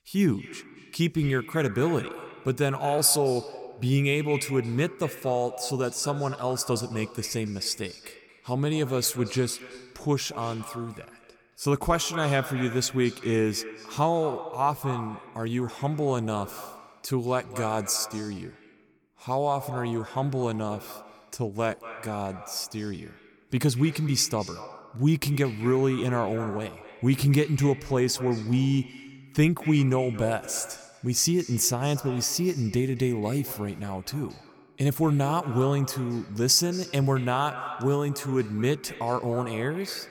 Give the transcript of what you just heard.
huge keeping your credibility, but then also being able to admit the fault so that someone else doesn't make the same mistake? How many of us would just push on through that? So, the question I have for you this week is How often are you humble enough to let God steer you? How often are you humble enough to let God steer you? Because we can be stubborn. We can get really in our own way. We can get into a place where we think we know best. We see it in science, but we see it in day to day life right now, too. And if we're not willing to listen and we're not willing to admit our own errors,